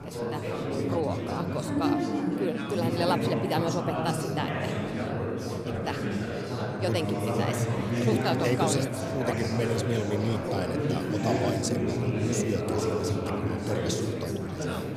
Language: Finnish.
sitä ruokaa, koska kyllähän niille lapsille pitää myös opettaa sitä, että... että Jotenkin pitäisi mut, suhtautua mut eikö kauniisti seurantaan. Kuitenkin ruokan. menisi mieluummin niin päin, että ota vain sen verran kuin syöt ja siinä sitten kun on terve suhtautuminen siihen